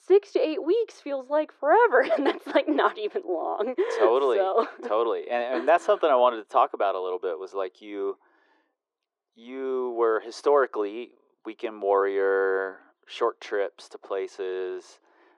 six to eight weeks feels like forever. And that's like not even long. Totally. So. totally. And and that's something I wanted to talk about a little bit was like you you were historically weekend warrior, short trips to places,